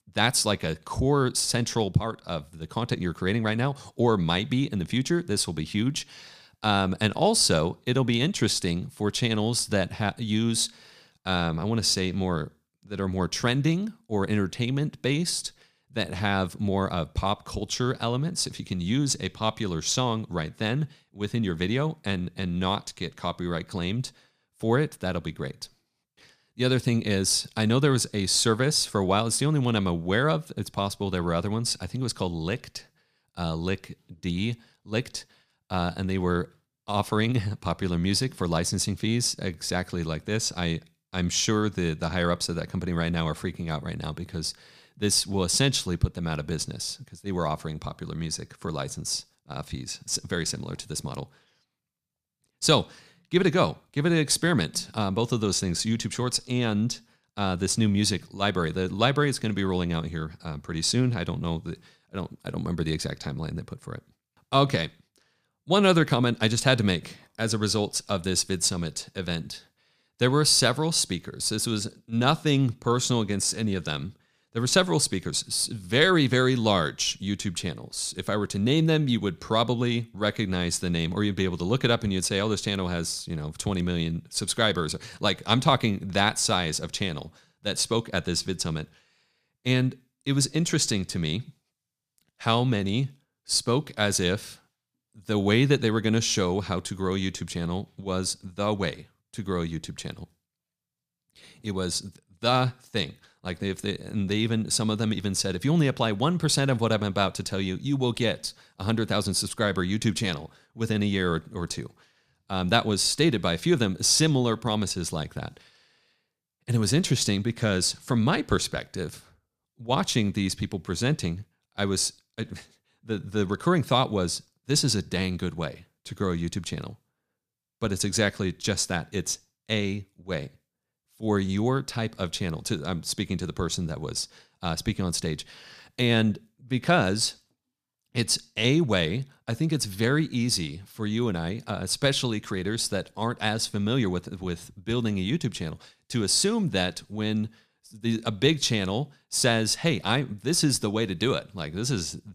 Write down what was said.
that's like a core central part of the content you're creating right now or might be in the future, this will be huge. Um, and also it'll be interesting for channels that ha- use um, I want to say more that are more trending or entertainment based, That have more of pop culture elements. If you can use a popular song right then within your video and and not get copyright claimed for it, that'll be great. The other thing is, I know there was a service for a while. It's the only one I'm aware of. It's possible there were other ones. I think it was called Licked, Lick D, Licked, and they were offering popular music for licensing fees exactly like this. I i'm sure the, the higher ups of that company right now are freaking out right now because this will essentially put them out of business because they were offering popular music for license uh, fees very similar to this model so give it a go give it an experiment uh, both of those things youtube shorts and uh, this new music library the library is going to be rolling out here uh, pretty soon i don't know the, i don't i don't remember the exact timeline they put for it okay one other comment i just had to make as a result of this vid summit event there were several speakers this was nothing personal against any of them there were several speakers very very large youtube channels if i were to name them you would probably recognize the name or you'd be able to look it up and you'd say oh this channel has you know 20 million subscribers like i'm talking that size of channel that spoke at this vid summit and it was interesting to me how many spoke as if the way that they were going to show how to grow a youtube channel was the way to grow a YouTube channel, it was the thing. Like they, if they and they even some of them even said, if you only apply one percent of what I'm about to tell you, you will get a hundred thousand subscriber YouTube channel within a year or, or two. Um, that was stated by a few of them. Similar promises like that, and it was interesting because from my perspective, watching these people presenting, I was I, the, the recurring thought was this is a dang good way to grow a YouTube channel. But it's exactly just that. It's a way for your type of channel. To, I'm speaking to the person that was uh, speaking on stage, and because it's a way, I think it's very easy for you and I, uh, especially creators that aren't as familiar with with building a YouTube channel, to assume that when the, a big channel says, "Hey, I this is the way to do it," like this is